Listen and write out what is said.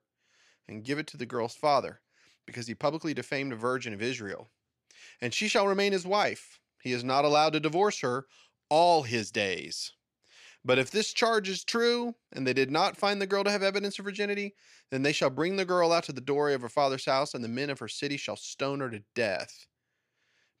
and give it to the girl's father, because he publicly defamed a virgin of Israel. And she shall remain his wife. He is not allowed to divorce her all his days. But if this charge is true, and they did not find the girl to have evidence of virginity, then they shall bring the girl out to the door of her father's house, and the men of her city shall stone her to death,